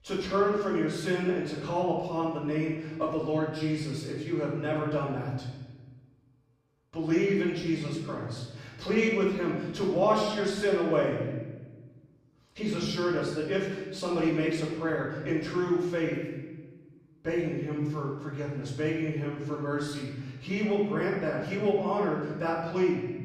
to turn from your sin and to call upon the name of the Lord Jesus if you have never done that. Believe in Jesus Christ. Plead with him to wash your sin away. He's assured us that if somebody makes a prayer in true faith, begging him for forgiveness, begging him for mercy, he will grant that, he will honor that plea.